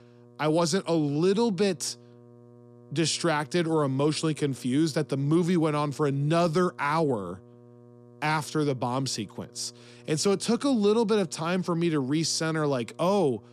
I wasn't a little bit distracted or emotionally confused that the movie went on for another hour after the bomb sequence. And so it took a little bit of time for me to recenter, like, oh,